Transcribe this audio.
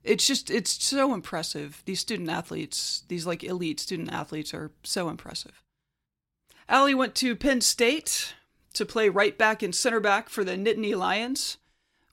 It's just, it's so impressive. These student athletes, these like elite student athletes, are so impressive. Allie went to Penn State to play right back and center back for the Nittany Lions,